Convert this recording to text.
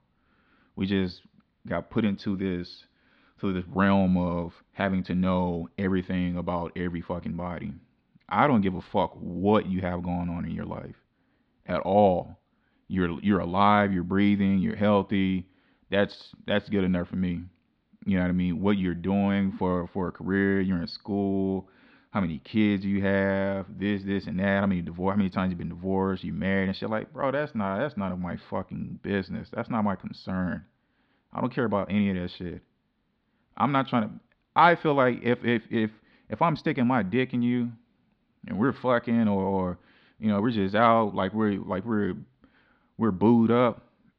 We just got put into this to this realm of having to know everything about every fucking body. I don't give a fuck what you have going on in your life at all. You're you're alive, you're breathing, you're healthy. That's that's good enough for me. You know what I mean? What you're doing for, for a career, you're in school, how many kids you have, this, this, and that, how many divorce how many times you've been divorced, you married, and shit like, bro, that's not that's not my fucking business. That's not my concern. I don't care about any of that shit. I'm not trying to I feel like if if if if I'm sticking my dick in you and we're fucking or or you know, we're just out, like we're like we're we're booed up